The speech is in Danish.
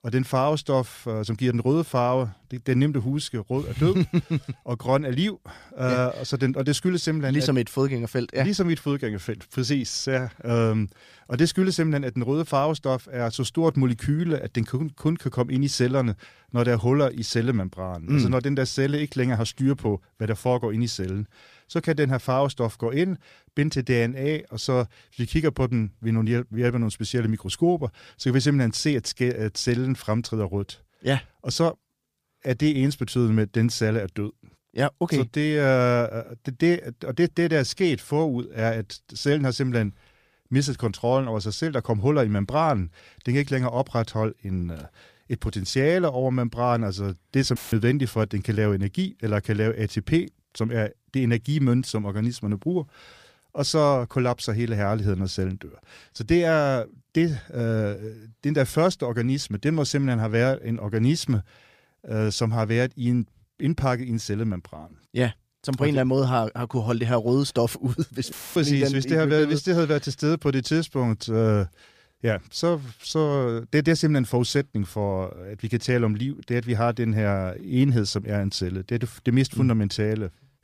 Og den farvestof, som giver den røde farve, det er nemt at huske. Rød er død, og grøn er liv. Uh, og, så den, og det simpelthen ligesom, at, i et ja. ligesom i et fodgængerfelt. Ligesom et fodgængerfelt, præcis. Ja. Um, og det skyldes simpelthen, at den røde farvestof er så stort molekyle, at den kun, kun kan komme ind i cellerne, når der er huller i cellemembranen. Mm. Altså, når den der celle ikke længere har styr på, hvad der foregår ind i cellen, så kan den her farvestof gå ind, binde til DNA, og så, hvis vi kigger på den ved nogle hjælp af nogle specielle mikroskoper, så kan vi simpelthen se, at cellen fremtræder rødt. Ja. Og så at det er med, at den celle er død. Ja, okay. Så det, uh, det, det, og det, det, der er sket forud, er, at cellen har simpelthen mistet kontrollen over sig selv. Der kommer huller i membranen. Den kan ikke længere opretholde en, uh, et potentiale over membranen, altså det, som nødvendigt for, at den kan lave energi eller kan lave ATP, som er det energimønt, som organismerne bruger. Og så kollapser hele herligheden, når cellen dør. Så det er det, uh, den der første organisme, det må simpelthen have været en organisme, som har været i en, indpakket i en cellemembran. Ja, som på en Og eller anden måde har, har kunne holde det her røde stof ud. hvis vi præcis. Den hvis, det været, hvis det havde været til stede på det tidspunkt, øh, ja, så, så det, det er det simpelthen en forudsætning for, at vi kan tale om liv. Det er, at vi har den her enhed, som er en celle. Det er det, det mest fundamentale. Mm.